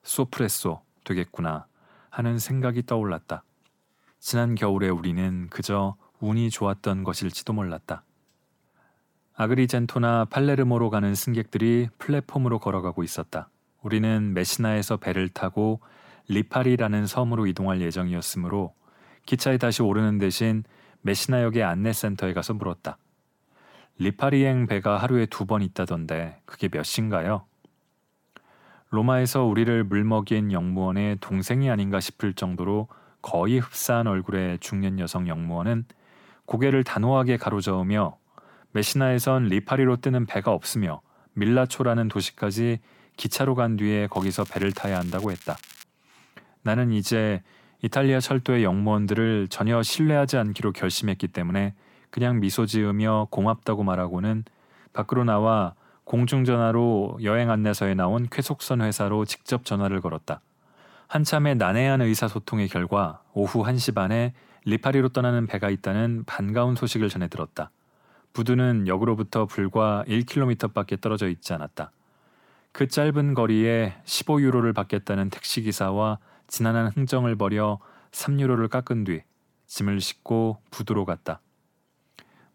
소프레소 되겠구나 하는 생각이 떠올랐다. 지난 겨울에 우리는 그저 운이 좋았던 것일지도 몰랐다. 아그리젠토나 팔레르모로 가는 승객들이 플랫폼으로 걸어가고 있었다. 우리는 메시나에서 배를 타고. 리파리라는 섬으로 이동할 예정이었으므로 기차에 다시 오르는 대신 메시나역의 안내센터에 가서 물었다. 리파리행 배가 하루에 두번 있다던데 그게 몇신가요? 로마에서 우리를 물먹인 영무원의 동생이 아닌가 싶을 정도로 거의 흡사한 얼굴의 중년 여성 영무원은 고개를 단호하게 가로저으며 메시나에선 리파리로 뜨는 배가 없으며 밀라초라는 도시까지 기차로 간 뒤에 거기서 배를 타야 한다고 했다. 나는 이제 이탈리아 철도의 역무원들을 전혀 신뢰하지 않기로 결심했기 때문에 그냥 미소 지으며 고맙다고 말하고는 밖으로 나와 공중전화로 여행 안내서에 나온 쾌속선 회사로 직접 전화를 걸었다. 한참에 난해한 의사소통의 결과 오후 1시 반에 리파리로 떠나는 배가 있다는 반가운 소식을 전해 들었다. 부두는 역으로부터 불과 1km밖에 떨어져 있지 않았다. 그 짧은 거리에 15유로를 받겠다는 택시기사와 지난한 흥정을 버려 삼유로를 깎은 뒤 짐을 싣고 부두로 갔다.